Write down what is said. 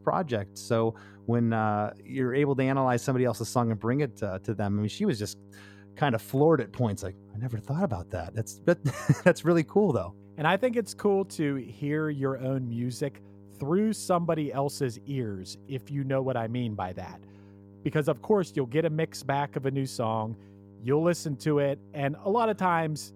project. So when uh, you're able to analyze somebody else's song and bring it uh, to them, I mean, she was just kind of floored at points. Like, I never thought about that. That's that, that's really cool though, and I think it's cool to hear your own music. Through somebody else's ears, if you know what I mean by that. Because, of course, you'll get a mix back of a new song, you'll listen to it, and a lot of times